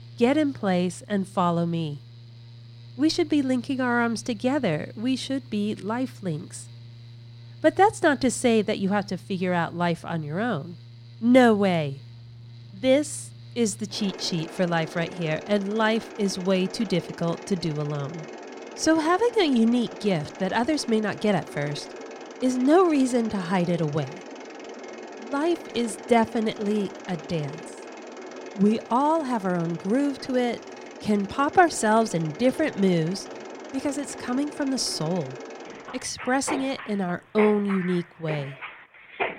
get in place, and follow me. We should be linking our arms together. We should be life links. But that's not to say that you have to figure out life on your own. No way. This is the cheat sheet for life right here, and life is way too difficult to do alone. So having a unique gift that others may not get at first is no reason to hide it away. Life is definitely a dance. We all have our own groove to it, can pop ourselves in different moves because it's coming from the soul, expressing it in our own unique way.